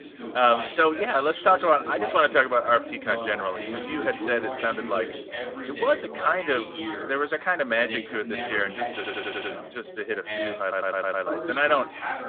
so yeah, let's talk about. I just want to talk about RFTCON generally because you had said it sounded like it was a kind of there was a kind of magic to it this year, and just to just to hit a few highlights. And I don't